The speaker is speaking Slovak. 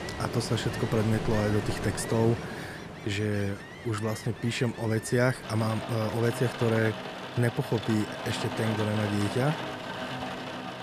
a to sa všetko predmietlo aj do tých textov, že už vlastne píšem o veciach a mám o veciach, ktoré nepochopí ešte ten, kto nemá dieťa.